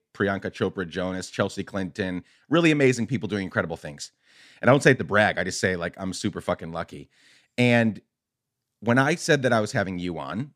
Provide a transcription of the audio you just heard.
Priyanka Chopra Jonas, Chelsea Clinton, really amazing people doing incredible things. And I don't say it to brag. I just say like I'm super fucking lucky. And when I said that I was having you on,